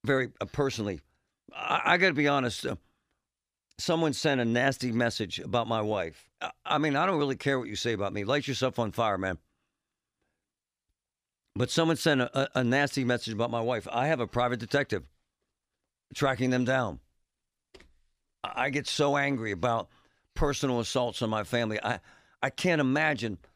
very personally. I, I got to be honest. Uh, someone sent a nasty message about my wife. I-, I mean, I don't really care what you say about me. Light yourself on fire, man. But someone sent a, a nasty message about my wife. I have a private detective tracking them down. I, I get so angry about personal assaults on my family. I. I can't imagine